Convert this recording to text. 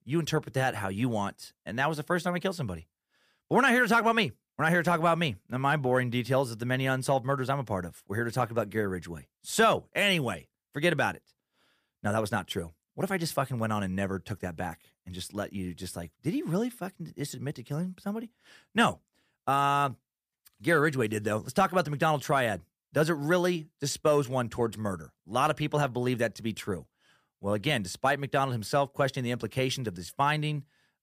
you interpret that how you want and that was the first time i killed somebody but we're not here to talk about me we're not here to talk about me and my boring details of the many unsolved murders i'm a part of we're here to talk about gary ridgway so anyway forget about it now that was not true what if i just fucking went on and never took that back and just let you just like did he really fucking just admit to killing somebody no uh, gary ridgway did though let's talk about the mcdonald triad does it really dispose one towards murder? A lot of people have believed that to be true. Well, again, despite McDonald himself questioning the implications of this finding,